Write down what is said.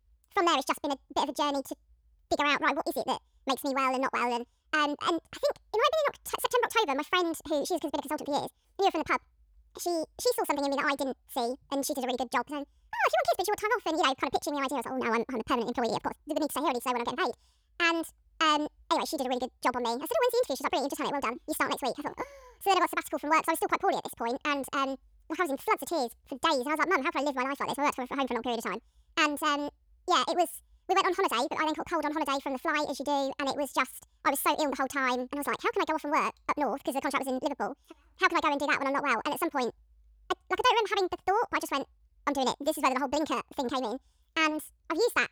from there it's just been a bit of a journey to figure out right what is it that makes me well and not well and um, and i think it might have been in October, September, October, my friend who She has been a consultant for years, and you were from the pub. She she saw something in me that I didn't see and she did a really good job saying, Oh, if you want kids, but you want time off and you know, kind of pitching the idea, I was like, Oh no, I'm I'm a permanent employee. I've got a good need to stay here. I need to know when I'm getting paid. And um, anyway, she did a really good job on me. I said, Oh, when's the interview? She's like, Brilliant, you've just had it. Well done. You start next week. I thought, Oh so then I got sabbatical from work. because I was still quite poorly at this point. And um, like I was in floods of tears for days. And I was like, mum, how can I live my life like this? My well, work we to come home for a long period of time. And um, yeah, it was, we went on holiday, but I then caught cold on holiday from the flight as you do. And it was just, I was so ill the whole time. And I was like, how can I go off and work up north? Because the contract was in Liverpool. Hello. How can I go and do that when I'm not well? And at some point, like I don't remember having the thought, but I just went, I'm doing it. This is where the whole blinker thing came in. And I've used that